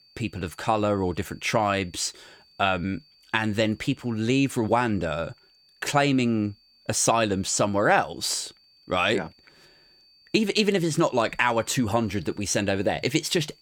people of color, or different tribes. Um, and then people leave rwanda claiming asylum somewhere else right yeah. even even if it's not like our 200 that we send over there if it's just